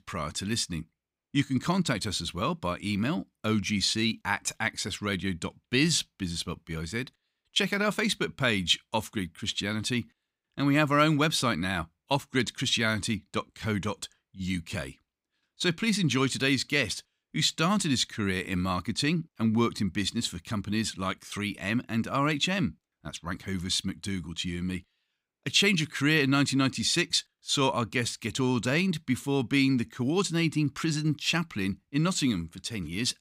prior to listening. You can contact us as well by email, ogc at accessradio.biz, check out our Facebook page, Off Grid Christianity, and we have our own website now, offgridchristianity.co.uk. So, please enjoy today's guest, who started his career in marketing and worked in business for companies like 3M and RHM. That's Rankhovers McDougal to you and me. A change of career in 1996 saw our guest get ordained before being the coordinating prison chaplain in Nottingham for 10 years,